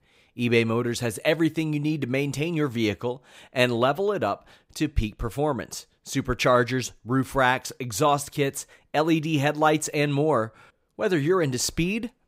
eBay Motors has everything you need to maintain your vehicle and level it up to peak performance. Superchargers, roof racks, exhaust kits, LED headlights, and more. Whether you're into speed,